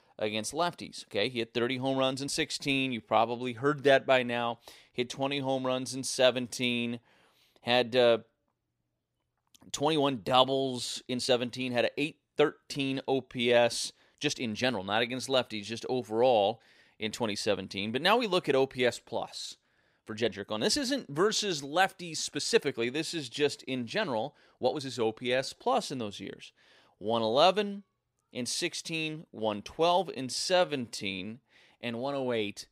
against lefties. Okay, he hit 30 home runs in 16. You probably heard that by now. Hit 20 home runs in 17. Had uh, 21 doubles in 17. Had an 813 OPS just in general, not against lefties, just overall in 2017. But now we look at OPS plus for jed jerko and this isn't versus lefties specifically this is just in general what was his ops plus in those years 111 and 16 112 and 17 and 108